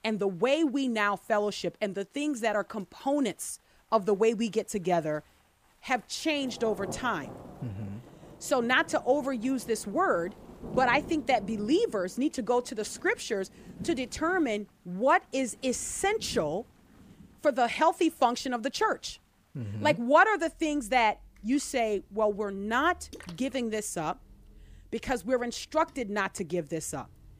and the way we now fellowship and the things that are components of the way we get together have changed over time. Mm-hmm. So, not to overuse this word, but i think that believers need to go to the scriptures to determine what is essential for the healthy function of the church mm-hmm. like what are the things that you say well we're not giving this up because we're instructed not to give this up